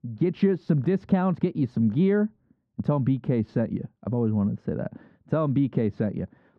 Get you some discounts, get you some gear. And tell him BK sent you. I've always wanted to say that. Tell him BK sent you.